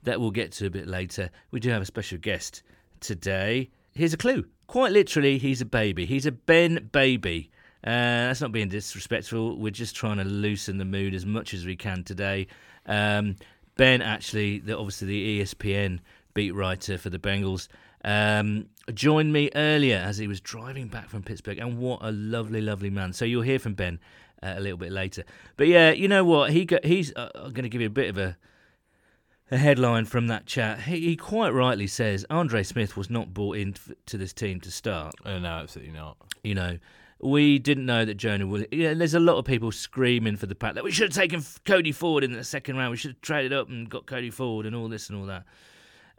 that we'll get to a bit later we do have a special guest today Here's a clue. Quite literally, he's a baby. He's a Ben baby. Uh, that's not being disrespectful. We're just trying to loosen the mood as much as we can today. Um, ben, actually, the, obviously the ESPN beat writer for the Bengals, um, joined me earlier as he was driving back from Pittsburgh, and what a lovely, lovely man. So you'll hear from Ben uh, a little bit later. But yeah, you know what? He got, he's uh, going to give you a bit of a. A headline from that chat. He, he quite rightly says Andre Smith was not brought in f- to this team to start. Oh no, absolutely not. You know, we didn't know that Jonah would. You know, there's a lot of people screaming for the pack that we should have taken Cody Ford in the second round. We should have traded up and got Cody Ford and all this and all that. Uh,